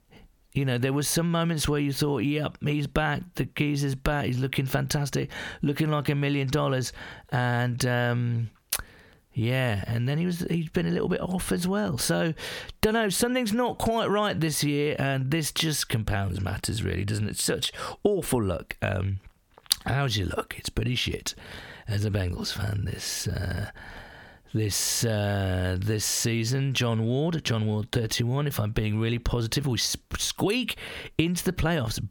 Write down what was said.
You know, there were some moments where you thought, yep, he's back, the keys is back, he's looking fantastic, looking like a million dollars. And um, yeah, and then he was—he'd been a little bit off as well. So don't know, something's not quite right this year, and this just compounds matters, really, doesn't it? Such awful luck. Um, how's your luck? It's pretty shit as a Bengals fan this uh, this uh, this season. John Ward, John Ward, thirty-one. If I'm being really positive, we sp- squeak into the playoffs.